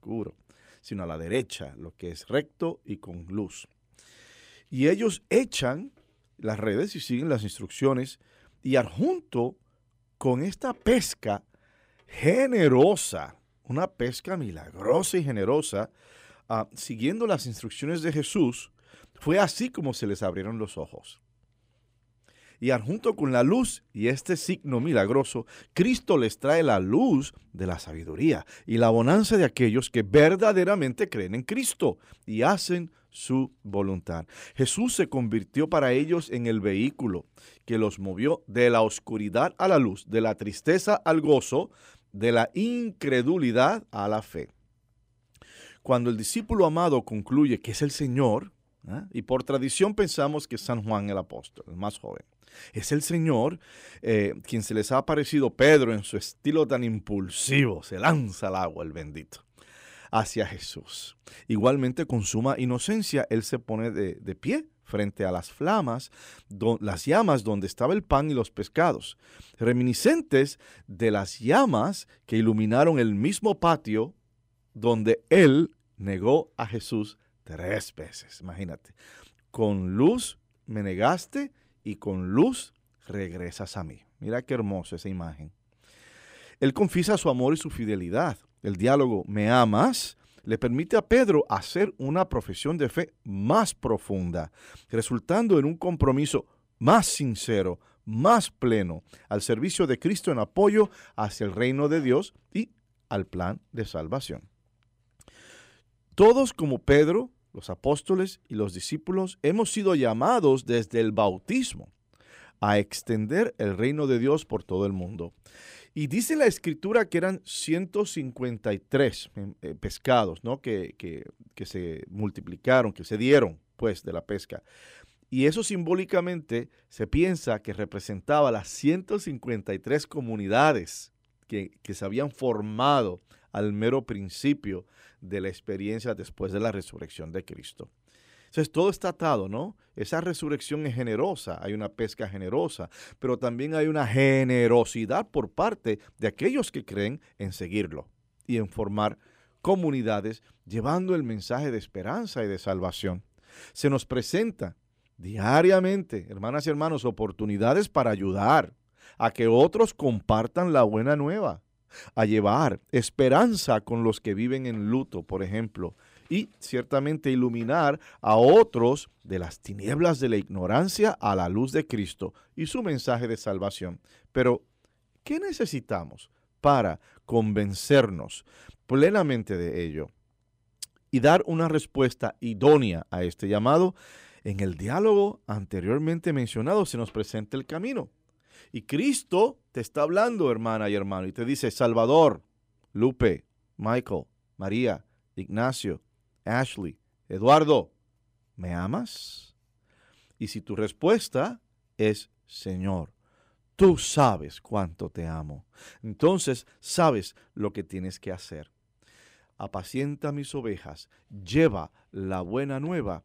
Sino a la derecha, lo que es recto y con luz. Y ellos echan las redes y siguen las instrucciones, y junto con esta pesca generosa, una pesca milagrosa y generosa, uh, siguiendo las instrucciones de Jesús, fue así como se les abrieron los ojos. Y junto con la luz y este signo milagroso, Cristo les trae la luz de la sabiduría y la bonanza de aquellos que verdaderamente creen en Cristo y hacen su voluntad. Jesús se convirtió para ellos en el vehículo que los movió de la oscuridad a la luz, de la tristeza al gozo, de la incredulidad a la fe. Cuando el discípulo amado concluye que es el Señor, ¿eh? y por tradición pensamos que es San Juan el Apóstol, el más joven. Es el Señor eh, quien se les ha parecido, Pedro, en su estilo tan impulsivo, se lanza al agua el bendito, hacia Jesús. Igualmente con suma inocencia, Él se pone de, de pie frente a las llamas, las llamas donde estaba el pan y los pescados, reminiscentes de las llamas que iluminaron el mismo patio donde Él negó a Jesús tres veces. Imagínate, con luz me negaste. Y con luz regresas a mí. Mira qué hermosa esa imagen. Él confiesa su amor y su fidelidad. El diálogo, ¿me amas? Le permite a Pedro hacer una profesión de fe más profunda, resultando en un compromiso más sincero, más pleno, al servicio de Cristo en apoyo hacia el reino de Dios y al plan de salvación. Todos como Pedro. Los apóstoles y los discípulos hemos sido llamados desde el bautismo a extender el reino de Dios por todo el mundo. Y dice la escritura que eran 153 pescados, ¿no? Que, que, que se multiplicaron, que se dieron, pues, de la pesca. Y eso simbólicamente se piensa que representaba las 153 comunidades. Que, que se habían formado al mero principio de la experiencia después de la resurrección de Cristo. Entonces todo está atado, ¿no? Esa resurrección es generosa, hay una pesca generosa, pero también hay una generosidad por parte de aquellos que creen en seguirlo y en formar comunidades llevando el mensaje de esperanza y de salvación. Se nos presenta diariamente, hermanas y hermanos, oportunidades para ayudar a que otros compartan la buena nueva, a llevar esperanza con los que viven en luto, por ejemplo, y ciertamente iluminar a otros de las tinieblas de la ignorancia a la luz de Cristo y su mensaje de salvación. Pero, ¿qué necesitamos para convencernos plenamente de ello y dar una respuesta idónea a este llamado? En el diálogo anteriormente mencionado se nos presenta el camino. Y Cristo te está hablando, hermana y hermano, y te dice, Salvador, Lupe, Michael, María, Ignacio, Ashley, Eduardo, ¿me amas? Y si tu respuesta es, Señor, tú sabes cuánto te amo, entonces sabes lo que tienes que hacer. Apacienta mis ovejas, lleva la buena nueva